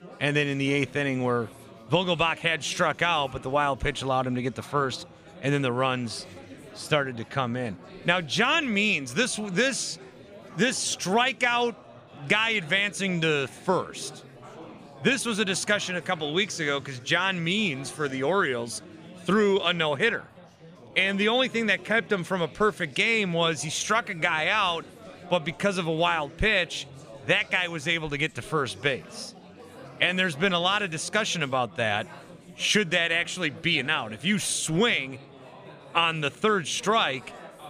and then in the eighth inning where vogelbach had struck out but the wild pitch allowed him to get the first and then the runs started to come in now john means this this this strikeout Guy advancing to first. This was a discussion a couple weeks ago because John Means for the Orioles threw a no hitter. And the only thing that kept him from a perfect game was he struck a guy out, but because of a wild pitch, that guy was able to get to first base. And there's been a lot of discussion about that. Should that actually be an out? If you swing on the third strike,